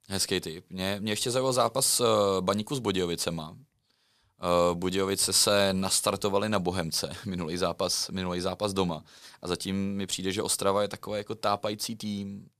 Hezký typ. Mě, mě, ještě zajímal zápas Baník uh, baníku s Budějovicema. Uh, Bodějovice se nastartovali na Bohemce minulý zápas, minulý zápas doma. A zatím mi přijde, že Ostrava je takový jako tápající tým,